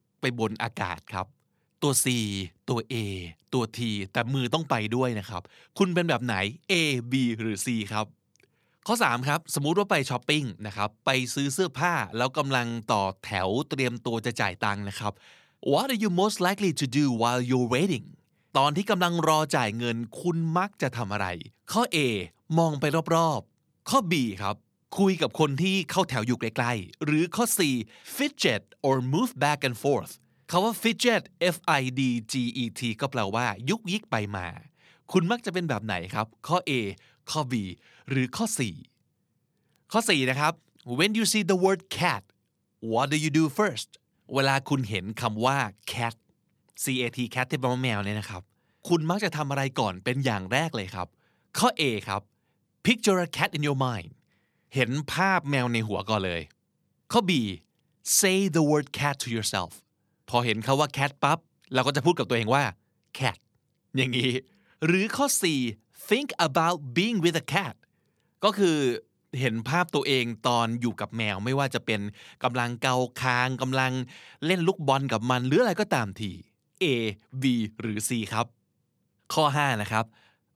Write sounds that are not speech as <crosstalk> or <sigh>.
ไปบนอากาศครับตัว C ตัว A ตัว T แต่มือต้องไปด้วยนะครับคุณเป็นแบบไหน A B หรือ C ครับข้อ3ครับสมมุติว่าไปชอปปิ้งนะครับไปซื้อเสื้อผ้าแล้วกำลังต่อแถวเตรียมตัวจะจ่ายตังค์นะครับ what are you most likely to do while you r e waiting ตอนที่กำลังรอจ่ายเงินคุณมักจะทำอะไรข้อ A มองไปรอบๆข้อ B ครับคุยกับคนที่เข้าแถวอยู่ไกลๆหรือข้อ4 fidget or move <you> back and forth คขาว่า fidget f i d g e t ก็แปลว่ายุกยิกไปมาคุณมักจะเป็นแบบไหนครับข้อ a ข้อ b หรือข้อ4ข้อ4นะครับ when you see the word cat what do you do first เวลาคุณเห็นคำว่า cat c a t cat ที่แปลแมวเนี่ยนะครับคุณมักจะทำอะไรก่อนเป็นอย่างแรกเลยครับข้อ a ครับ picture a cat in your mind เห็นภาพแมวในหัวก็เลยข้อบ say the word cat to yourself พอเห็นคขาว่า cat ปั๊บเราก็จะพูดกับตัวเองว่า cat อย่างนี้หรือข้อ C. think about being with a cat ก็คือเห็นภาพตัวเองตอนอยู่กับแมวไม่ว่าจะเป็นกำลังเกาคางกำลังเล่นลูกบอลกับมันหรืออะไรก็ตามที a b หรือ c ครับข้อ5นะครับ